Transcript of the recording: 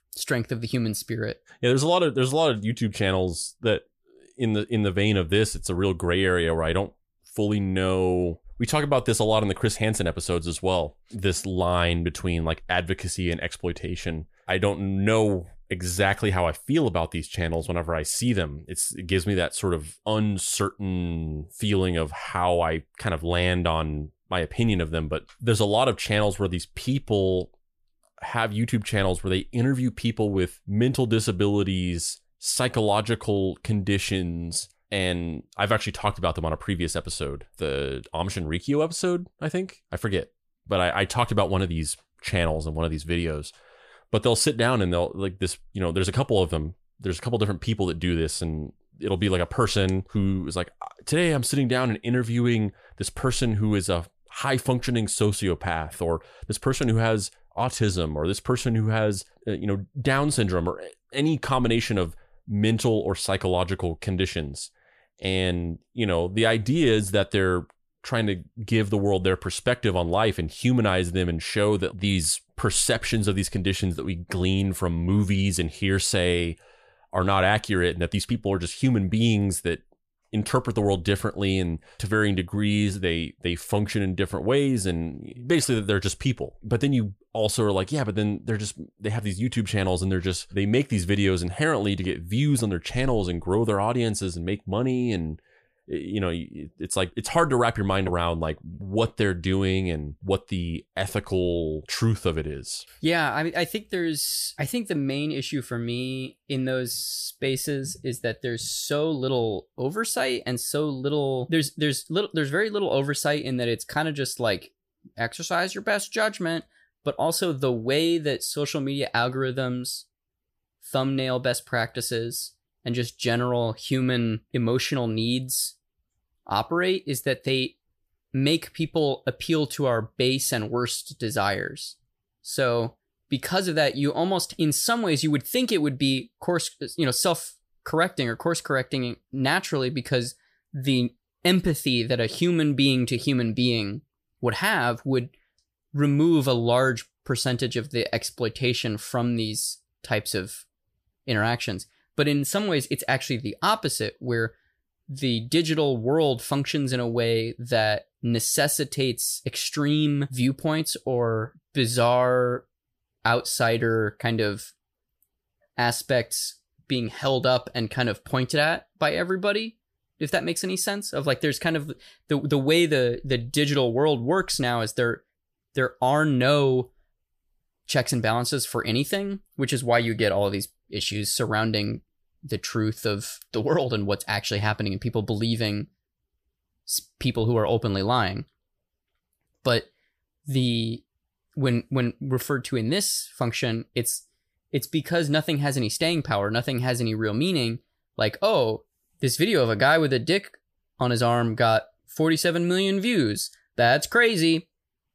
strength of the human spirit. Yeah, there's a lot of there's a lot of YouTube channels that in the in the vein of this, it's a real gray area where I don't fully know. We talk about this a lot in the Chris Hansen episodes as well, this line between like advocacy and exploitation. I don't know exactly how I feel about these channels whenever I see them. It's it gives me that sort of uncertain feeling of how I kind of land on my opinion of them, but there's a lot of channels where these people have YouTube channels where they interview people with mental disabilities, psychological conditions, and I've actually talked about them on a previous episode, the Amish Rikyo episode, I think I forget, but I, I talked about one of these channels and one of these videos. But they'll sit down and they'll like this. You know, there's a couple of them. There's a couple different people that do this, and it'll be like a person who is like, today I'm sitting down and interviewing this person who is a high functioning sociopath or this person who has autism or this person who has uh, you know down syndrome or any combination of mental or psychological conditions and you know the idea is that they're trying to give the world their perspective on life and humanize them and show that these perceptions of these conditions that we glean from movies and hearsay are not accurate and that these people are just human beings that Interpret the world differently, and to varying degrees, they they function in different ways, and basically, they're just people. But then you also are like, yeah, but then they're just they have these YouTube channels, and they're just they make these videos inherently to get views on their channels and grow their audiences and make money, and. You know, it's like it's hard to wrap your mind around like what they're doing and what the ethical truth of it is. Yeah. I mean, I think there's, I think the main issue for me in those spaces is that there's so little oversight and so little, there's, there's little, there's very little oversight in that it's kind of just like exercise your best judgment, but also the way that social media algorithms, thumbnail best practices, and just general human emotional needs operate is that they make people appeal to our base and worst desires. So because of that, you almost, in some ways, you would think it would be course, you know, self correcting or course correcting naturally because the empathy that a human being to human being would have would remove a large percentage of the exploitation from these types of interactions. But in some ways it's actually the opposite, where the digital world functions in a way that necessitates extreme viewpoints or bizarre outsider kind of aspects being held up and kind of pointed at by everybody, if that makes any sense. Of like there's kind of the the way the, the digital world works now is there there are no checks and balances for anything, which is why you get all of these. Issues surrounding the truth of the world and what's actually happening, and people believing people who are openly lying. But the, when, when referred to in this function, it's, it's because nothing has any staying power, nothing has any real meaning. Like, oh, this video of a guy with a dick on his arm got 47 million views. That's crazy.